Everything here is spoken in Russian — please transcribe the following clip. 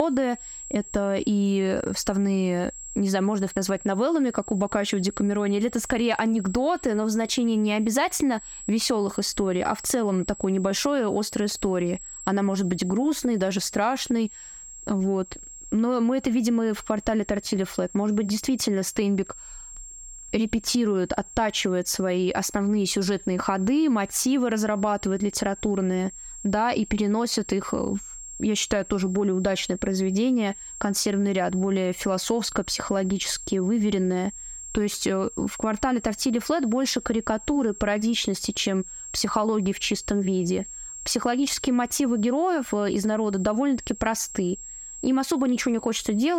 это и вставные не знаю, можно их назвать новеллами, как у Бокачу Ди или это скорее анекдоты, но в значении не обязательно веселых историй, а в целом такой небольшой острой истории. Она может быть грустной, даже страшной. Вот. Но мы это видим и в квартале Тортили Флэт. Может быть, действительно Стейнбек репетирует, оттачивает свои основные сюжетные ходы, мотивы разрабатывает литературные, да, и переносит их в я считаю, тоже более удачное произведение консервный ряд, более философско-психологически выверенное. То есть в квартале Тортили Флэт больше карикатуры парадичности, чем психологии в чистом виде. Психологические мотивы героев из народа довольно-таки просты. Им особо ничего не хочется